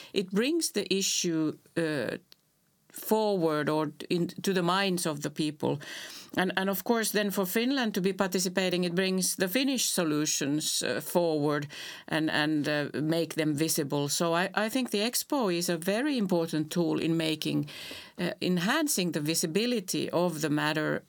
it brings the issue uh, forward or into the minds of the people. And, and of course, then for Finland to be participating, it brings the Finnish solutions uh, forward and and uh, make them visible. So I, I think the expo is a very important tool in making, uh, enhancing the visibility of the matter